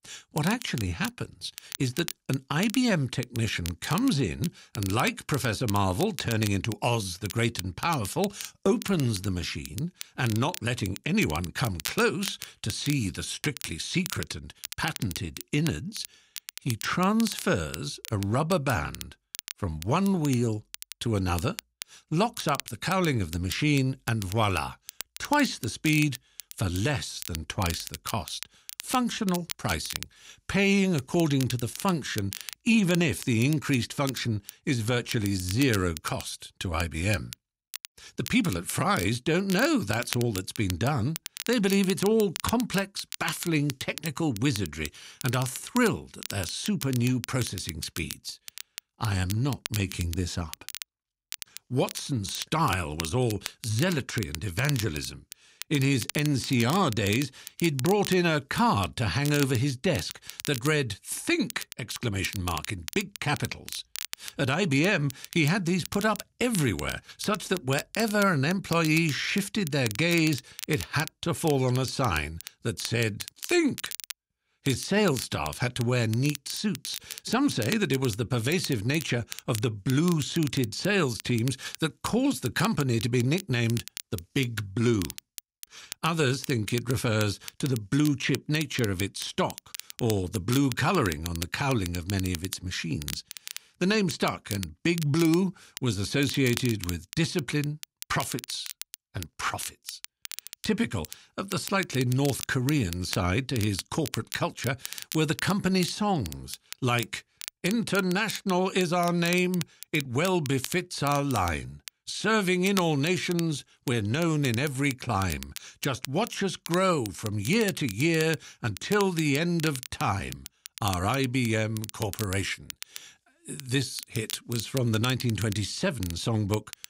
What actually happens is that an IBM technician comes in and, like Professor Marvel turning into Oz the Great and Powerful, opens the machine and, not letting anyone come close to see the strictly secret and patented innards, he transfers a rubber band from one wheel to another, locks up the cowling of the machine, and voila! Twice the speed for less than twice the cost. Functional pricing. Paying according to the function, even if the increased function is virtually zero cost to IBM. The people at Fry's don't know that's all that's been done. They believe it's all complex, baffling technical wizardry and are thrilled at their super new processing speeds. I am not making this up. Watson's style was all zealotry and evangelism in his NCR days he'd brought in a card to hang over his desk that read THINK exclamation mark in big capitals at IBM he had these put up everywhere such that wherever an employee shifted their gaze it had to fall on a sign that said THINK its sales staff had to wear neat suits. Some say that it was the pervasive nature of the blue-suited sales teams that caused the company to be nicknamed the Big Blue. Others think it refers to the blue chip nature of its stock, or the blue colouring on the cowling of many of its machines. The name stuck, and big blue, was associated with discipline, profits, and profits. Typical of the slightly North Korean side to his corporate culture were the company songs like International is our name, it well befits our line. Serving in all nations, we're known in every clime. Just watch us grow from year to year until the end of time. Our IBM Corporation. This hit was from the 1927 songbook,